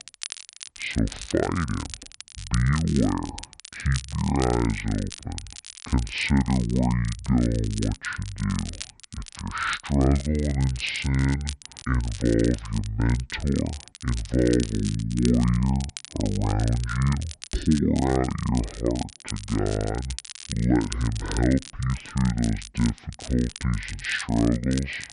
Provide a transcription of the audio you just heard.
so fight him be aware keep your eyes open consider where you go and what you do if you're struggling in sin involve your mentor involve a warrior around you pour out your heart to god let him help you through those difficulties and struggles